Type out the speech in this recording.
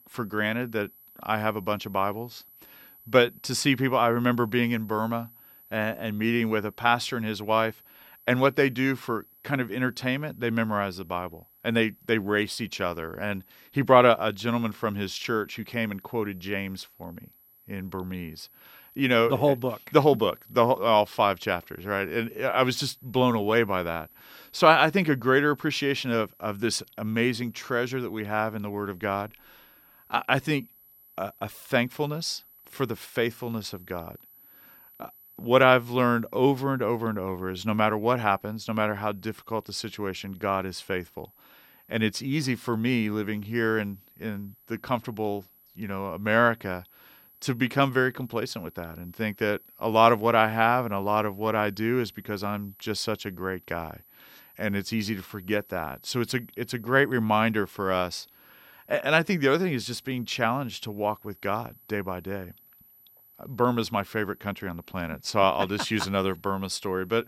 for granted that I have a bunch of Bibles. But to see people, I remember being in Burma and, and meeting with a pastor and his wife, and what they do for kind of entertainment they memorize the bible and they they race each other and he brought a, a gentleman from his church who came and quoted james for me in burmese you know the whole book the whole book the whole, all five chapters right and i was just blown away by that so I, I think a greater appreciation of of this amazing treasure that we have in the word of god i, I think a, a thankfulness for the faithfulness of god what i've learned over and over and over is no matter what happens no matter how difficult the situation god is faithful and it's easy for me living here in, in the comfortable you know america to become very complacent with that and think that a lot of what i have and a lot of what i do is because i'm just such a great guy and it's easy to forget that so it's a, it's a great reminder for us and i think the other thing is just being challenged to walk with god day by day Burma is my favorite country on the planet, so I'll just use another Burma story. But